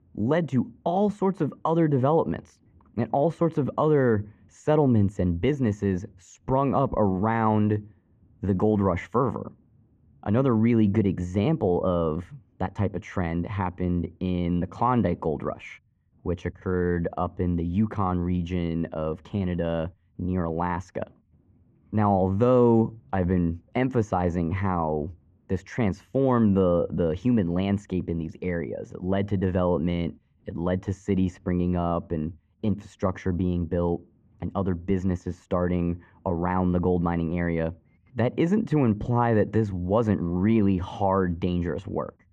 led to all sorts of other developments and all sorts of other settlements and businesses sprung up around the gold rush fervor. Another really good example of that type of trend happened in the Klondike gold rush, which occurred up in the Yukon region of Canada near Alaska. Now, although I've been emphasizing how this transformed the, the human landscape in these areas, it led to development, it led to cities springing up and infrastructure being built and other businesses starting around the gold mining area. That isn't to imply that this wasn't really hard, dangerous work.